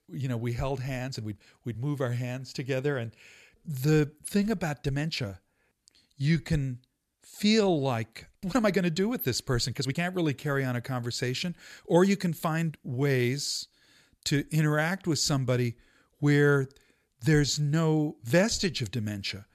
You know, we held hands and we'd we'd move our hands together. And the thing about dementia, you can feel like, what am I gonna do with this person? Because we can't really carry on a conversation, or you can find ways. To interact with somebody where there's no vestige of dementia